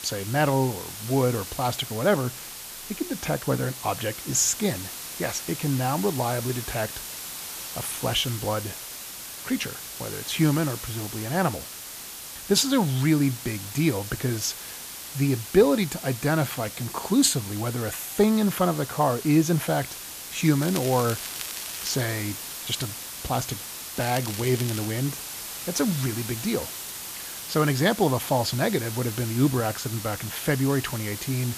say, metal or wood or plastic or whatever, it can detect whether an object is skin. Yes, it can now reliably detect a flesh and blood creature, whether it's human or presumably an animal. This is a really big deal because the ability to identify conclusively whether a thing in front of the car is in fact human or say just a plastic bag waving in the wind that's a really big deal so an example of a false negative would have been the uber accident back in february 2018